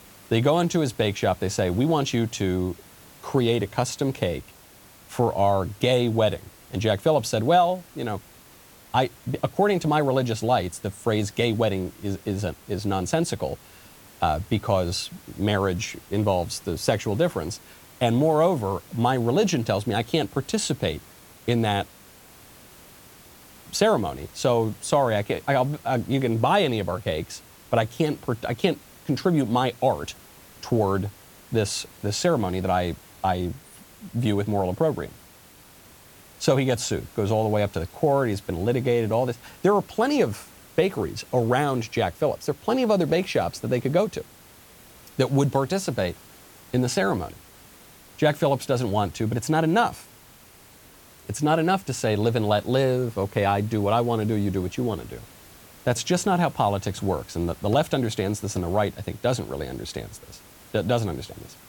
they go into his bake shop, they say, "We want you to create a custom cake for our gay wedding." And Jack Phillips said, "Well, you know, I, according to my religious lights, the phrase "gay wedding is, is, a, is nonsensical. Uh, because marriage involves the sexual difference and moreover my religion tells me I can't participate in that ceremony so sorry I can't I, I, I, you can buy any of our cakes but I can't per, I can't contribute my art toward this, this ceremony that I I view with moral opprobrium so he gets sued goes all the way up to the court he's been litigated all this there are plenty of Bakeries around Jack Phillips. There are plenty of other bake shops that they could go to that would participate in the ceremony. Jack Phillips doesn't want to, but it's not enough. It's not enough to say live and let live, okay, I do what I want to do, you do what you want to do. That's just not how politics works. And the, the left understands this, and the right, I think, doesn't really understand this, doesn't understand this.